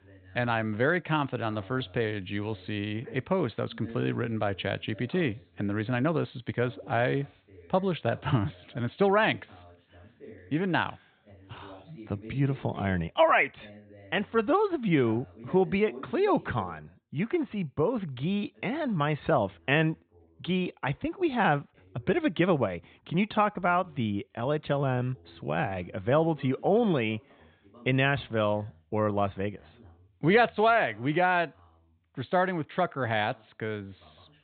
And I'm very confident on the first page, you will see a post that was completely written by ChatGPT. And the reason I know this is because I published that post and it still ranks even now. Oh, the beautiful irony. All right. And for those of you who will be at ClioCon, you can see both Guy and myself. And Guy, I think we have a bit of a giveaway. Can you talk about the LHLM swag available to you only in Nashville or Las Vegas? We got swag. We got, we're starting with trucker hats because